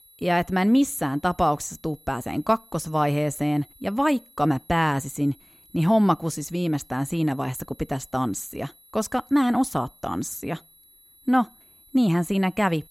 ja että mä en missään tapauksessa tuu pääseen kakkosvaiheeseen, ja vaikka mä pääsisin, niin homma siis viimeistään siinä vaiheessa, kun pitäisi tanssia, koska mä en osaa tanssia. No, niinhän siinä kävi,